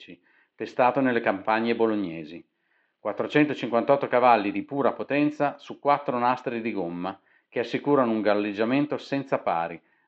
testato nelle campagne bolognesi. 458 cavalli di pura potenza su quattro nastri di gomma che assicurano un galleggiamento senza pari,